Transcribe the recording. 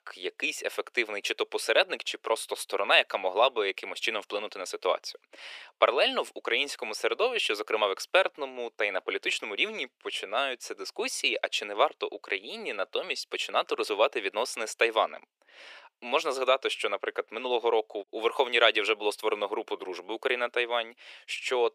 якийсь ефективний чи то посередник, чи просто сторона, яка могла би якимось чином вплинути на ситуацію. Паралельно в українському середовищі, зокрема в експертному та й на політичному рівні, починаються дискусії: а чи не варто Україні натомість починати розвивати відносини з Тайванем? Можна згадати, що, наприклад, минулого року у Верховній Раді вже було створено групу дружби україна Тайвань. Що